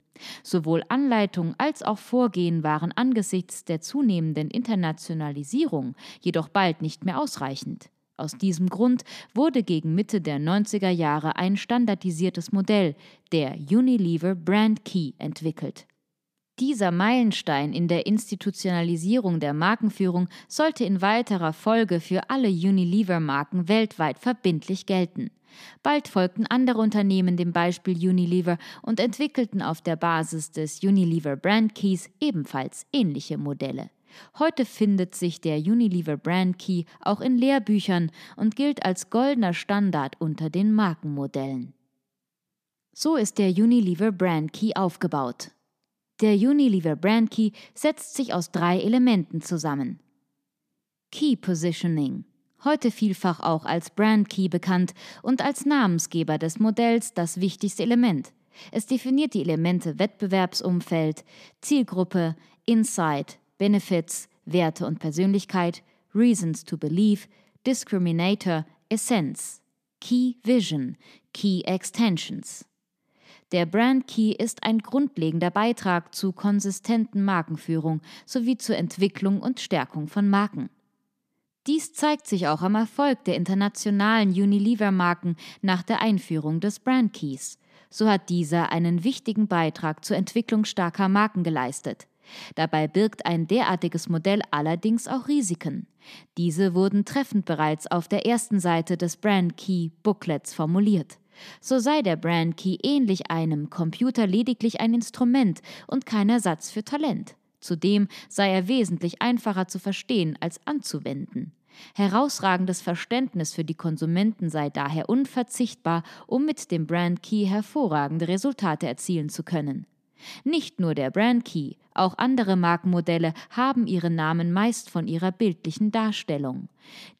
Sowohl Anleitung als auch Vorgehen waren angesichts der zunehmenden Internationalisierung jedoch bald nicht mehr ausreichend. Aus diesem Grund wurde gegen Mitte der 90er Jahre ein standardisiertes Modell, der Unilever Brand Key, entwickelt. Dieser Meilenstein in der Institutionalisierung der Markenführung sollte in weiterer Folge für alle Unilever-Marken weltweit verbindlich gelten. Bald folgten andere Unternehmen dem Beispiel Unilever und entwickelten auf der Basis des Unilever Brand Keys ebenfalls ähnliche Modelle. Heute findet sich der Unilever Brand Key auch in Lehrbüchern und gilt als goldener Standard unter den Markenmodellen. So ist der Unilever Brand Key aufgebaut. Der Unilever Brand Key setzt sich aus drei Elementen zusammen. Key Positioning. Heute vielfach auch als Brand Key bekannt und als Namensgeber des Modells das wichtigste Element. Es definiert die Elemente Wettbewerbsumfeld, Zielgruppe, Insight, Benefits, Werte und Persönlichkeit, Reasons to Believe, Discriminator, Essence, Key Vision, Key Extensions. Der Brand Key ist ein grundlegender Beitrag zu konsistenten Markenführung sowie zur Entwicklung und Stärkung von Marken. Dies zeigt sich auch am Erfolg der internationalen Unilever Marken nach der Einführung des Brand Keys. So hat dieser einen wichtigen Beitrag zur Entwicklung starker Marken geleistet. Dabei birgt ein derartiges Modell allerdings auch Risiken. Diese wurden treffend bereits auf der ersten Seite des Brand Key Booklets formuliert so sei der Brand Key ähnlich einem Computer lediglich ein Instrument und kein Ersatz für Talent. Zudem sei er wesentlich einfacher zu verstehen als anzuwenden. Herausragendes Verständnis für die Konsumenten sei daher unverzichtbar, um mit dem Brand Key hervorragende Resultate erzielen zu können. Nicht nur der Brandkey, auch andere Markenmodelle haben ihren Namen meist von ihrer bildlichen Darstellung.